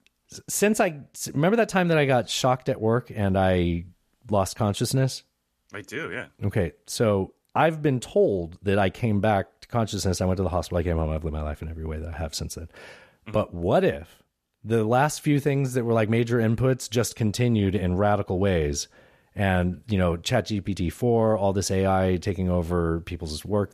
since I remember that time that I got shocked at work and I lost consciousness. I do, yeah. Okay. So I've been told that I came back to consciousness, I went to the hospital, I came home, I've lived my life in every way that I have since then. But what if the last few things that were like major inputs just continued in radical ways and you know, chat GPT four, all this AI taking over people's work